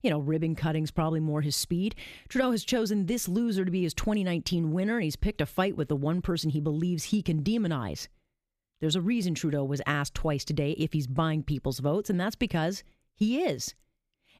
you know, ribbon cutting's probably more his speed. Trudeau has chosen this loser to be his twenty nineteen winner and he's picked a fight with the one person he believes he can demonize. There's a reason Trudeau was asked twice today if he's buying people's votes, and that's because he is.